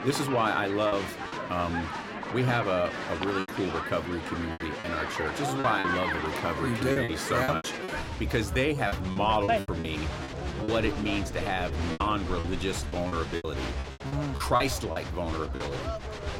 this is why I love. Um, we have a a really cool recovery community in our church. This is why I love the recovery you community do. so yeah. much because they have modeled for me what it means to have non-religious vulnerability, mm. Christ-like vulnerability.